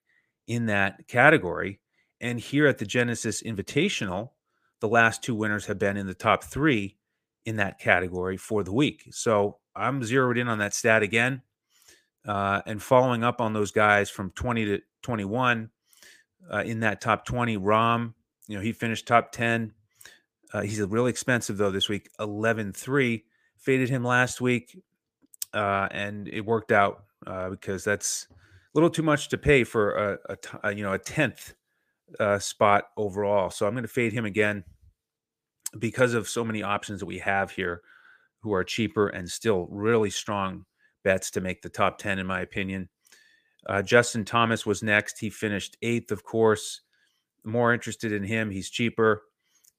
in that category and here at the genesis invitational the last two winners have been in the top three in that category for the week so i'm zeroed in on that stat again uh, and following up on those guys from 20 to 21 uh, in that top 20 rom you know he finished top 10 uh, he's a really expensive though this week 11-3 faded him last week uh, and it worked out uh, because that's a little too much to pay for a, a, t- a you know a tenth uh, spot overall. So I'm going to fade him again because of so many options that we have here, who are cheaper and still really strong bets to make the top ten in my opinion. Uh, Justin Thomas was next; he finished eighth, of course. More interested in him; he's cheaper.